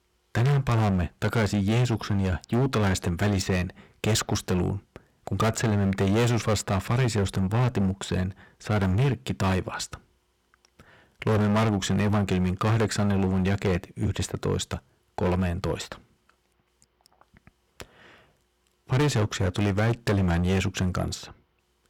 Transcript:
Tänään palaamme takaisin Jeesuksen ja juutalaisten väliseen keskusteluun, kun katselemme, miten Jeesus vastaa fariseusten vaatimukseen saada merkki taivaasta. Luemme Markuksen evankeliumin 8. luvun jakeet 11.13. Fariseuksia tuli väittelemään Jeesuksen kanssa.